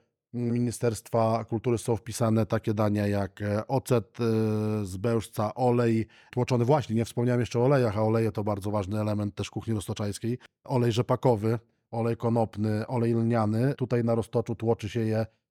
Ministerstwa Kultury są wpisane takie dania jak ocet z bełżca, olej tłoczony właśnie. Nie ja wspomniałem jeszcze o olejach, a oleje to bardzo ważny element też kuchni roztoczańskiej. Olej rzepakowy, olej konopny, olej lniany. Tutaj na roztoczu tłoczy się je